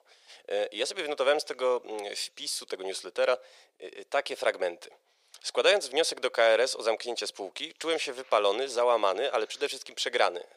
Ja sobie wynotowałem z tego wpisu, tego newslettera takie fragmenty. Składając wniosek do KRS o zamknięcie spółki, czułem się wypalony, załamany, ale przede wszystkim przegrany.